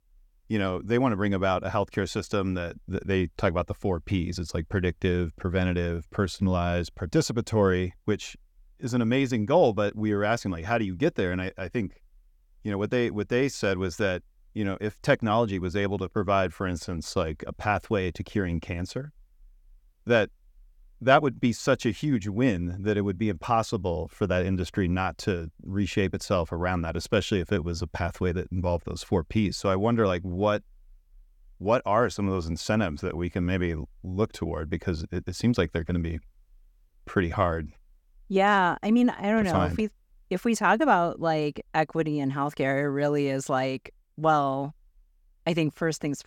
you know, they want to bring about a healthcare system that, that they talk about the four Ps. It's like predictive, preventative, personalized, participatory, which is an amazing goal. But we were asking, like, how do you get there? And I I think, you know, what they what they said was that. You know, if technology was able to provide, for instance, like a pathway to curing cancer, that that would be such a huge win that it would be impossible for that industry not to reshape itself around that, especially if it was a pathway that involved those four Ps. So I wonder like what what are some of those incentives that we can maybe look toward because it, it seems like they're gonna be pretty hard. Yeah. I mean, I don't know. Find. If we, if we talk about like equity in healthcare, it really is like well, I think first things